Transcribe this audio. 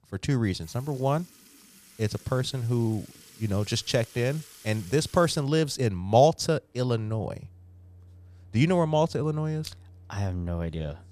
for two reasons. Number one, it's a person who you know just checked in and this person lives in malta illinois do you know where malta illinois is i have no idea